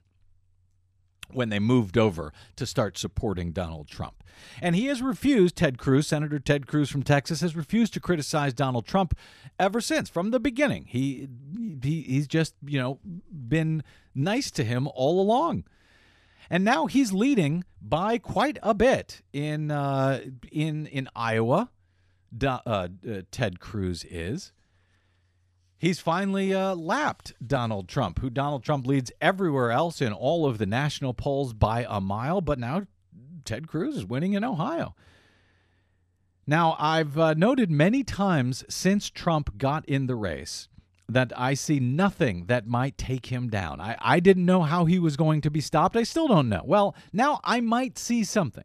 when they moved over to start supporting Donald Trump. And he has refused Ted Cruz, Senator Ted Cruz from Texas has refused to criticize Donald Trump ever since from the beginning. He, he, he's just, you know, been nice to him all along. And now he's leading by quite a bit in, uh, in, in Iowa, Do, uh, uh, Ted Cruz is. He's finally uh, lapped Donald Trump, who Donald Trump leads everywhere else in all of the national polls by a mile. But now Ted Cruz is winning in Ohio. Now, I've uh, noted many times since Trump got in the race that I see nothing that might take him down. I, I didn't know how he was going to be stopped. I still don't know. Well, now I might see